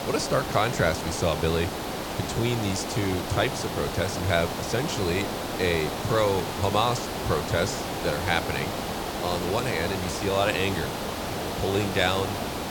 what a stark contrast we saw, Billy, between these two types of protests. You have essentially a pro Hamas protests that are happening on the one hand and you see a lot of anger, people pulling down